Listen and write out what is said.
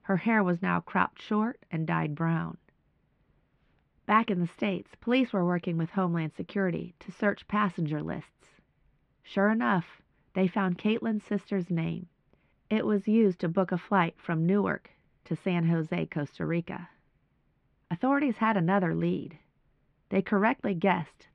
Her hair was now cropped short and dyed brown. Back in the States, police were working with Homeland Security to search passenger lists. Sure enough, they found Caitlin's sister's name. It was used to book a flight from Newark to San Jose, Costa Rica. Authorities had another lead. They correctly guessed